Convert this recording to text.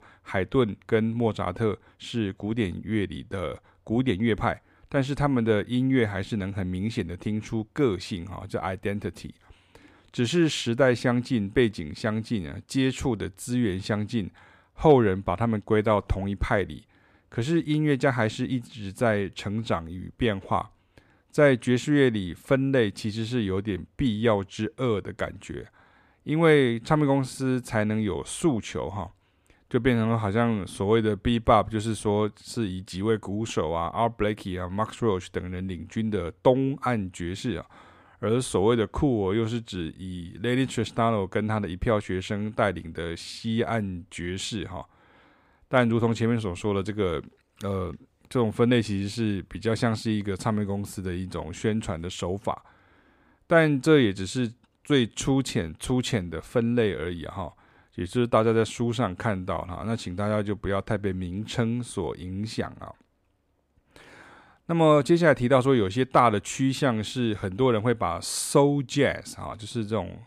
，海顿跟莫扎特是古典乐里的古典乐派，但是他们的音乐还是能很明显的听出个性哈，叫 identity。只是时代相近，背景相近啊，接触的资源相近，后人把他们归到同一派里。可是音乐家还是一直在成长与变化，在爵士乐里分类其实是有点必要之恶的感觉，因为唱片公司才能有诉求哈、啊，就变成了好像所谓的 b Bop，就是说是以几位鼓手啊，Art Blakey 啊，Max Roach 等人领军的东岸爵士啊，而所谓的 Cool、啊、又是指以 Lady Tristano 跟他的一票学生带领的西岸爵士哈、啊。但如同前面所说的，这个呃，这种分类其实是比较像是一个唱片公司的一种宣传的手法，但这也只是最粗浅、粗浅的分类而已哈、啊，也就是大家在书上看到哈，那请大家就不要太被名称所影响啊。那么接下来提到说，有些大的趋向是很多人会把 soul jazz 哈，就是这种